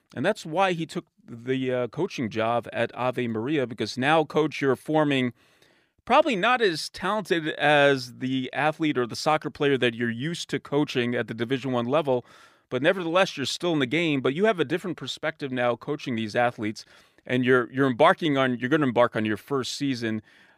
And that's why he took. The uh, coaching job at Ave Maria because now, coach, you're forming probably not as talented as the athlete or the soccer player that you're used to coaching at the Division One level. But nevertheless, you're still in the game. But you have a different perspective now coaching these athletes, and you're you're embarking on you're going to embark on your first season.